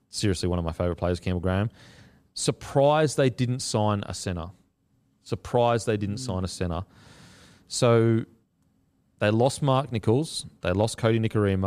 seriously one of my favorite players. Campbell Graham. Surprise, they didn't sign a center. Surprise, they didn't mm-hmm. sign a center. So they lost Mark Nichols, they lost Cody